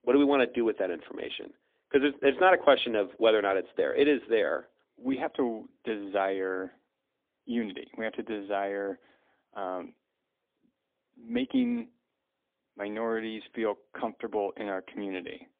What do we want to do with that information? Because it's not a question of whether or not it's there; it is there. We have to desire. Unity. We have to desire um, making minorities feel comfortable in our community.